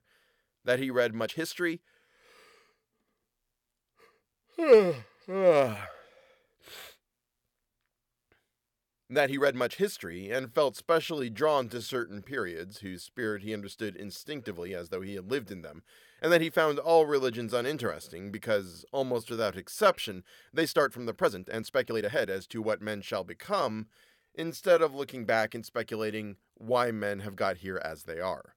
that he read much history That he read much history and felt specially drawn to certain periods, whose spirit he understood instinctively as though he had lived in them, and that he found all religions uninteresting because, almost without exception, they start from the present and speculate ahead as to what men shall become, instead of looking back and speculating why men have got here as they are.